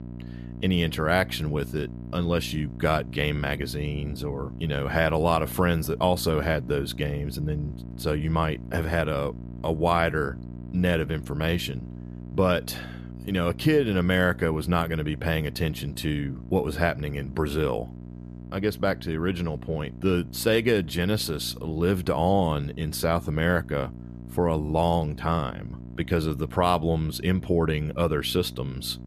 any interaction with it, unless you got game magazines or, you know, had a lot of friends that also had those games. And then so you might have had a, a wider net of information. But you know, a kid in America was not going to be paying attention to what was happening in Brazil. I guess back to the original point, the Sega Genesis lived on in South America for a long time because of the problems importing other systems.